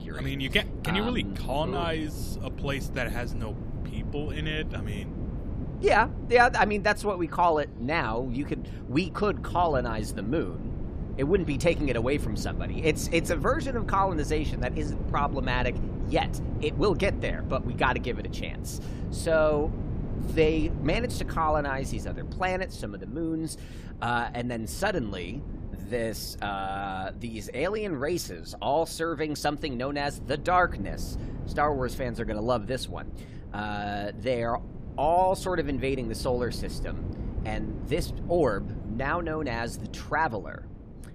I mean you can't, can can um, you really colonize ooh. a place that has no people in it i mean yeah. Yeah. I mean, that's what we call it now. You could we could colonize the moon. It wouldn't be taking it away from somebody. It's it's a version of colonization that isn't problematic yet. It will get there, but we gotta give it a chance. So they managed to colonize these other planets, some of the moons, uh, and then suddenly this uh these alien races all serving something known as the darkness. Star Wars fans are gonna love this one. Uh they're all sort of invading the solar system, and this orb, now known as the Traveler, uh,